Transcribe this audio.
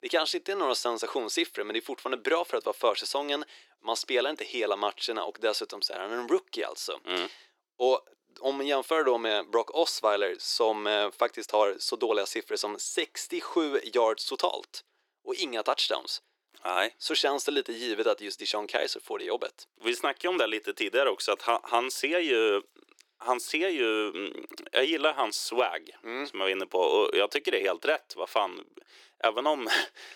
Det kanske inte är några sensationssiffror, men det är fortfarande bra för att vara försäsongen, man spelar inte hela matcherna och dessutom så är han en rookie alltså. Mm. Och om man jämför då med Brock Osweiler, som eh, faktiskt har så dåliga siffror som 67 yards totalt och inga touchdowns, Nej. så känns det lite givet att just Dijon Kaiser får det jobbet. Vi snackade om det lite tidigare också, att han, han ser ju, han ser ju, jag gillar hans swag, mm. som jag var inne på, och jag tycker det är helt rätt, vad fan, även om,